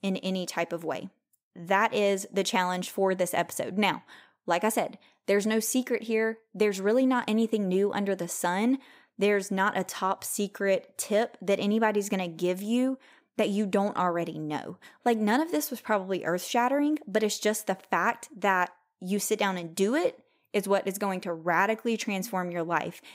in any type of way? That is the challenge for this episode. Now, like I said, there's no secret here. There's really not anything new under the sun. There's not a top secret tip that anybody's going to give you that you don't already know. Like none of this was probably earth shattering, but it's just the fact that you sit down and do it is what is going to radically transform your life.